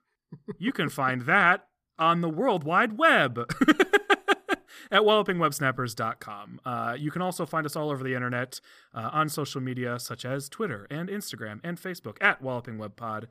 you can find that on the World Wide Web at wallopingwebsnappers.com. Uh, you can also find us all over the internet uh, on social media such as Twitter and Instagram and Facebook at wallopingwebpod